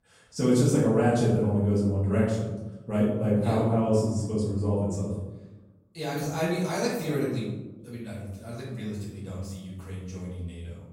So it's just like a ratchet that only goes in one direction, right? Like, yeah. how, how else is it supposed to resolve itself? Yeah. Cause I mean, I like theoretically, I mean, I, mean, I like realistically don't see Ukraine joining NATO.